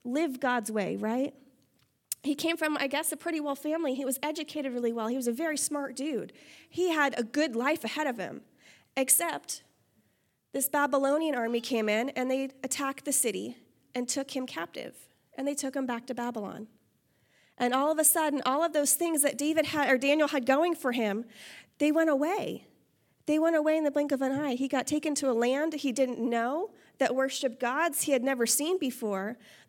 live God's way, right? He came from, I guess, a pretty well family. He was educated really well, he was a very smart dude. He had a good life ahead of him, except this Babylonian army came in and they attacked the city and took him captive, and they took him back to Babylon. And all of a sudden all of those things that David had or Daniel had going for him they went away. They went away in the blink of an eye. He got taken to a land he didn't know that worshiped gods he had never seen before